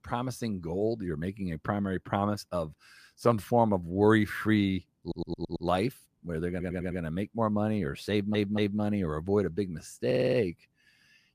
promising gold you're making a primary promise of some form of worry-free life where they're going to make more money or save money or avoid a big mistake